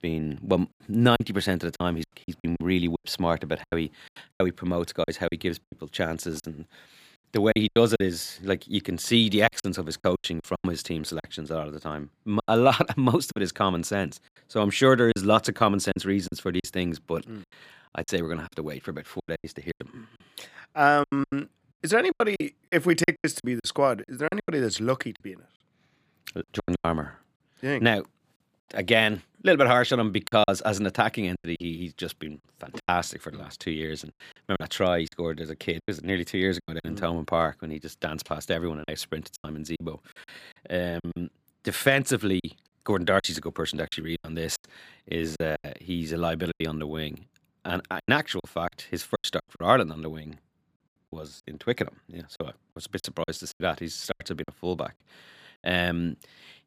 been well. Ninety percent of the time, he's he's been really whip smart about how he how he promotes guys, how he gives people chances, and the way he does it is like you can see the excellence of his coaching from his team selections a lot of the time. M- a lot, most of it is common sense. So I'm sure there is lots of common sense reasons for these things, but mm. I'd say we're going to have to wait for about four days to hear them. Um is there anybody, if we take this to be the squad, is there anybody that's lucky to be in it? jordan larmour. now, again, a little bit harsh on him because as an attacking entity, he, he's just been fantastic for the last two years. and remember that try he scored as a kid. it was nearly two years ago down mm-hmm. in Talman park when he just danced past everyone and i sprinted simon Zeebo. Um defensively, gordon darcy's a good person to actually read on this, is uh, he's a liability on the wing. and in actual fact, his first start for ireland on the wing. Was in Twickenham, yeah. So I was a bit surprised to see that he starts being a fullback. Um,